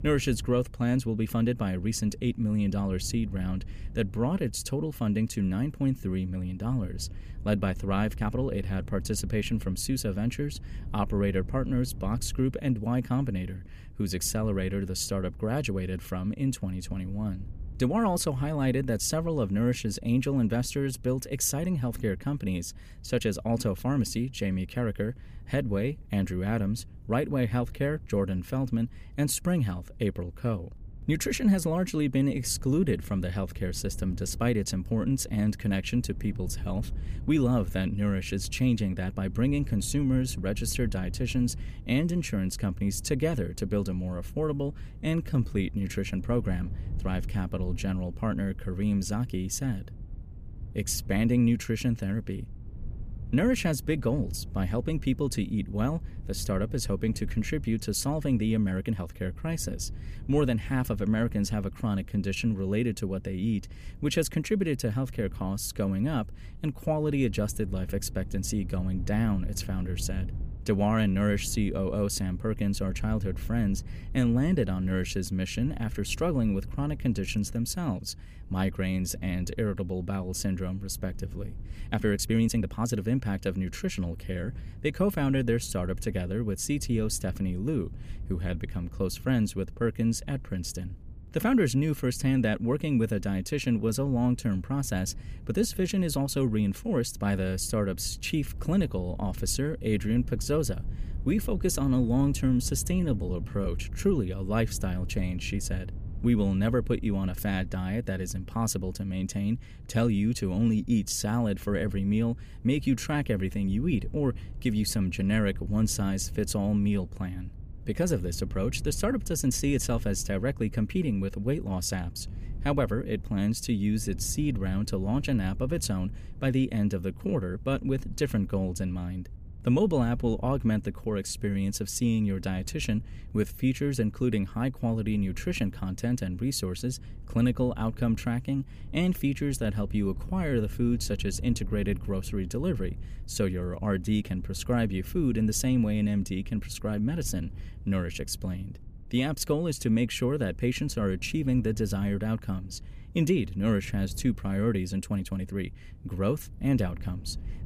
Nourish's growth plans will be funded by a recent $8 million seed round that brought its total funding to $9.3 million. Three million dollars, led by Thrive Capital. It had participation from Susa Ventures, Operator Partners, Box Group, and Y Combinator, whose accelerator the startup graduated from in 2021. Dewar also highlighted that several of Nourish's angel investors built exciting healthcare companies, such as Alto Pharmacy, Jamie Carricker, Headway, Andrew Adams, Rightway Healthcare, Jordan Feldman, and Spring Health, April Co. Nutrition has largely been excluded from the healthcare system despite its importance and connection to people's health. We love that Nourish is changing that by bringing consumers, registered dietitians, and insurance companies together to build a more affordable and complete nutrition program, Thrive Capital general partner Karim Zaki said. Expanding nutrition therapy. Nourish has big goals. By helping people to eat well, the startup is hoping to contribute to solving the American healthcare crisis. More than half of Americans have a chronic condition related to what they eat, which has contributed to healthcare costs going up and quality adjusted life expectancy going down, its founder said. Dewar and Nourish COO Sam Perkins are childhood friends and landed on Nourish's mission after struggling with chronic conditions themselves migraines and irritable bowel syndrome, respectively. After experiencing the positive impact of nutritional care, they co founded their startup together with CTO Stephanie Liu, who had become close friends with Perkins at Princeton the founders knew firsthand that working with a dietitian was a long-term process but this vision is also reinforced by the startup's chief clinical officer adrian paxoza we focus on a long-term sustainable approach truly a lifestyle change she said we will never put you on a fad diet that is impossible to maintain tell you to only eat salad for every meal make you track everything you eat or give you some generic one-size-fits-all meal plan because of this approach, the startup doesn't see itself as directly competing with weight loss apps; however, it plans to use its seed round to launch an app of its own by the end of the quarter, but with different goals in mind. The mobile app will augment the core experience of seeing your dietitian with features including high-quality nutrition content and resources, clinical outcome tracking, and features that help you acquire the food such as integrated grocery delivery, so your RD can prescribe you food in the same way an MD can prescribe medicine, Nourish explained. The app's goal is to make sure that patients are achieving the desired outcomes. Indeed, Nourish has two priorities in 2023 growth and outcomes.